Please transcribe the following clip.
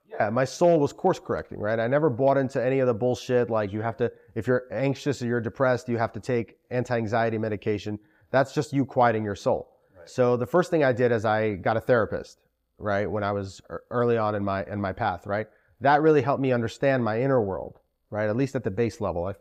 Yeah, my soul was course correcting, right? I never bought into any of the bullshit like you have to if you're anxious or you're depressed, you have to take anti anxiety medication. That's just you quieting your soul. Right. So the first thing I did is I got a therapist, right, when I was early on in my in my path, right? That really helped me understand my inner world, right? At least at the base level. Like